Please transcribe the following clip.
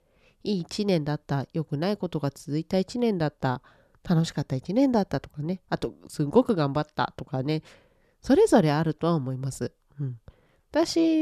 いい一年だった。良くないことが続いた一年だった。楽しかった一年だったとかね。あと、すっごく頑張ったとかね。それぞれあるとは思います。うん、私